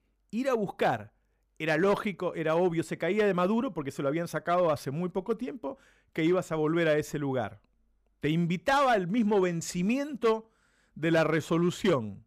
Ir a buscar, era lógico, era obvio, se caía de Maduro porque se lo habían sacado hace muy poco tiempo, que ibas a volver a ese lugar. Te invitaba al mismo vencimiento de la resolución.